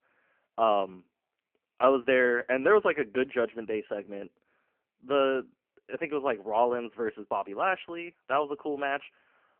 Um I was there and there was like a good judgment day segment. The I think it was like Rollins versus Bobby Lashley, that was a cool match.